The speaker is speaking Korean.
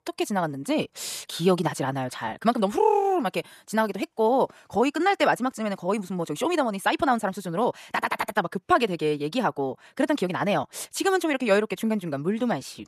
지나갔는지. 기억이 나질 않아요. 잘. 그만큼 너무 후루룩, 막 이렇게. 지나가기도 했고 거의 끝날 때 마지막쯤에는 거의 무슨 뭐 저기 쇼미더머니 사이퍼 나온 사람 수준으로 다다다다다다 막 급하게 되게 얘기하고 그랬던 기억이 나네요. 지금은 좀 이렇게 여유롭게 중간중간 물도